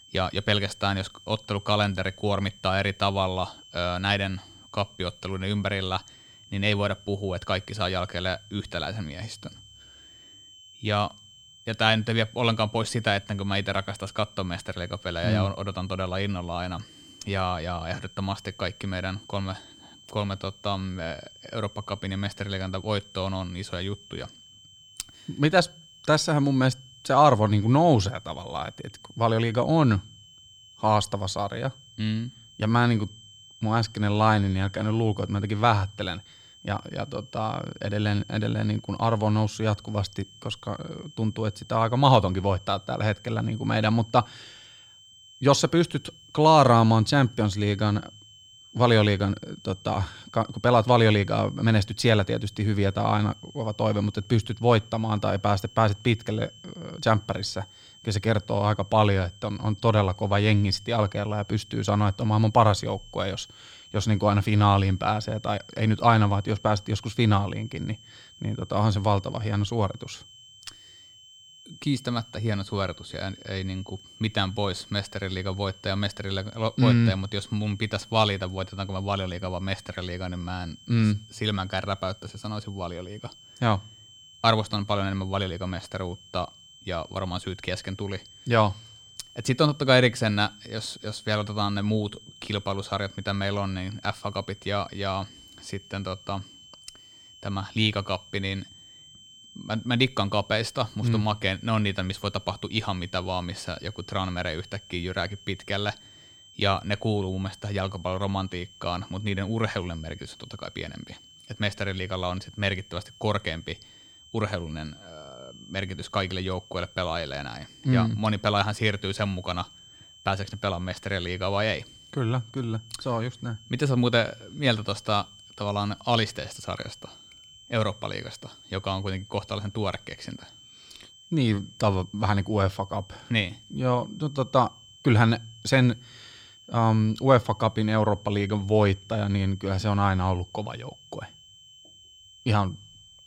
ja, ja pelkästään, jos ottelukalenteri kuormittaa eri tavalla ö, näiden kappiotteleiden ympärillä, niin ei voida puhua, että kaikki saa jälkeen yhtäläisen miehistön. Ja ja tämä ei nyt vie ollenkaan pois sitä, että kun mä itse rakastaisi katsoa mm. ja odotan todella innolla aina. Ja, ja ehdottomasti kaikki meidän kolme, kolme tota, Eurooppa Cupin ja voittoon on isoja juttuja. Mitäs tässähän mun mielestä se arvo niin nousee tavallaan, että on haastava sarja. Mm. Ja mä niinku mun äskenen lainin niin jälkeen luulkoon, että mä jotenkin vähättelen. Ja, ja tota, edelleen, edelleen niin kuin arvo noussut jatkuvasti, koska tuntuu, että sitä on aika mahdotonkin voittaa tällä hetkellä niin kuin meidän. Mutta jos sä pystyt klaaraamaan Champions liigan Valioliigan, tota, kun pelaat valioliigaa, menestyt siellä tietysti hyviä tai aina kova toive, mutta pystyt voittamaan tai pääset, pääset pitkälle tsemppärissä. se kertoo aika paljon, että on, on todella kova jengi alkeella ja pystyy sanoa, että on maailman paras joukkue, jos, jos niinku aina finaaliin pääsee, tai ei nyt aina, vaan jos pääset joskus finaaliinkin, niin, niin onhan se valtava hieno suoritus. Kiistämättä hieno suoritus, ja ei, ei niinku mitään pois mestariliikan voittajan mestariliikan mm. voittajan, mutta jos mun pitäisi valita, voitetaanko mä valioliiga vai mestariliiga, niin mä en mm. silmäänkään räpäyttäisi sanoisi sanoisin valioliiga. Joo. Arvostan paljon enemmän valioliikamestaruutta ja varmaan syytkin äsken tuli, Joo. Et on totta kai erikseen, jos, jos, vielä otetaan ne muut kilpailusarjat, mitä meillä on, niin f kapit ja, ja, sitten tota, tämä liikakappi, niin mä, mä dikkan kapeista, musta mm. makea, ne on niitä, missä voi tapahtua ihan mitä vaan, missä joku Tranmere yhtäkkiä jyrääkin pitkälle, ja ne kuuluu mun mielestä jalkapallon mutta niiden urheilun merkitys on totta kai pienempi. Et mestariliikalla on sit merkittävästi korkeampi urheilullinen merkitys kaikille joukkueille pelaajille ja näin. Mm. Ja moni pelaajahan siirtyy sen mukana, pääseekö ne pelaamaan mestarien vai ei. Kyllä, kyllä. Se on just näin. Miten sä oot muuten mieltä tosta tavallaan alisteesta sarjasta, Eurooppa-liigasta, joka on kuitenkin kohtalaisen tuore keksintö? Niin, tava, vähän niin kuin UEFA Cup. Niin. Ja, no, tota, kyllähän sen um, UEFA Cupin Eurooppa-liigan voittaja, niin kyllä se on aina ollut kova joukkue. Ihan